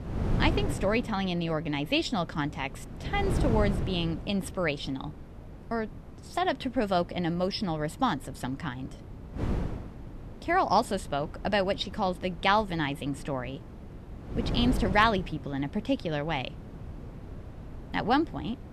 I think storytelling in the organizational context tends towards being inspirational, or set up to provoke an emotional response of some kind. Carol also spoke about what she calls the galvanizing story, which aims to rally people in a particular way. At one point,